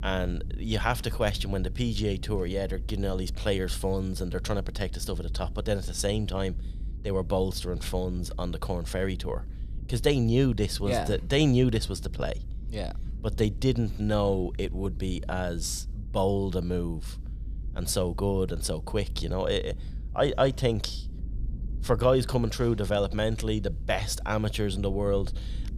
and you have to question when the PGA Tour, yeah, they're giving all these players funds and they're trying to protect the stuff at the top. But then at the same time, they were bolstering funds on the Corn ferry tour because they knew this was yeah. the they knew this was the play. Yeah, but they didn't know it would be as bold a move, and so good and so quick. You know, it, it, I I think for guys coming through developmentally, the best amateurs in the world.